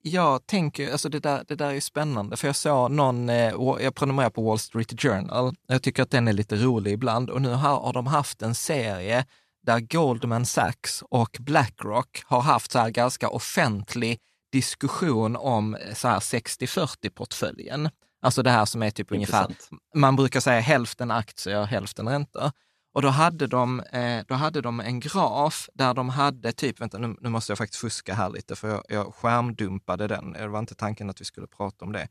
jag tänker, alltså det där, det där är ju spännande, för jag sa någon, jag prenumererar på Wall Street Journal, jag tycker att den är lite rolig ibland och nu här har de haft en serie där Goldman Sachs och Blackrock har haft så här ganska offentlig diskussion om så här 60-40-portföljen. Alltså det här som är typ Intressant. ungefär, man brukar säga hälften aktier, hälften räntor. Och då hade, de, då hade de en graf där de hade typ, vänta nu måste jag faktiskt fuska här lite, för jag, jag skärmdumpade den. Det var inte tanken att vi skulle prata om det.